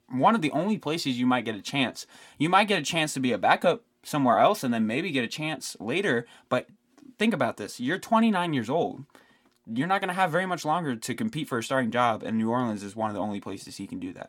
one of the only places you might get a chance. You might get a chance to be a backup somewhere else and then maybe get a chance later. But think about this you're 29 years old, you're not going to have very much longer to compete for a starting job, and New Orleans is one of the only places you can do